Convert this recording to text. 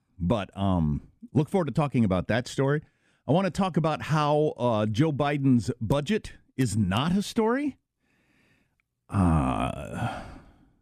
But um, look forward to talking about that story. I want to talk about how uh, Joe Biden's budget is not a story. Uh,